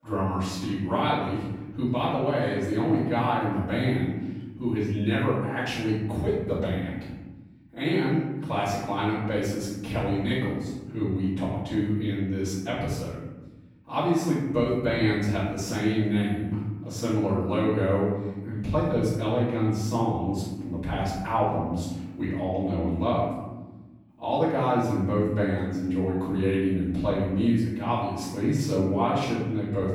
drummer Steve Riley, who, by the way, is the only guy in the band who has never actually quit the band, and classic lineup bassist Kelly Nichols, who we talked to in this episode. Obviously, both bands have the same name, a similar logo, and play those LA Gun songs from the past albums we all know and love. All the guys in both bands enjoy creating and playing music obviously so why shouldn't they both